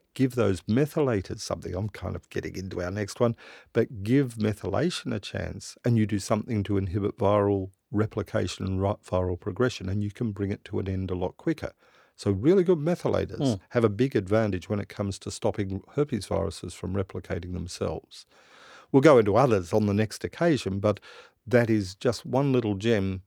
Give those methylated something. I'm kind of getting into our next one, but give methylation a chance, and you do something to inhibit viral replication and viral progression, and you can bring it to an end a lot quicker. So, really good methylators mm. have a big advantage when it comes to stopping herpes viruses from replicating themselves. We'll go into others on the next occasion, but. That is just one little gem